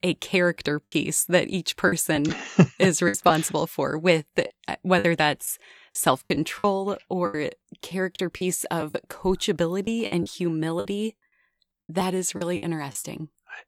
a character piece that each person is responsible for, with whether that's self control or character piece of coachability and humility. That is really interesting.